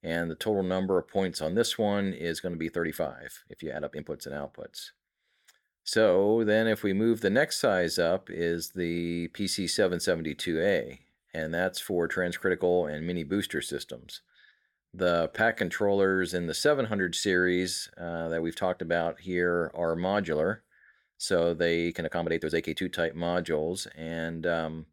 And the total number of points on this one is going to be 35 if you add up inputs and outputs. So then, if we move the next size up, is the PC772A, and that's for transcritical and mini booster systems. The pack controllers in the 700 series uh, that we've talked about here are modular. So they can accommodate those AK-2 type modules, and um,